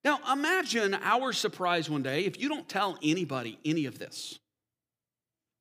Now, imagine our surprise one day if you don't tell anybody any of this.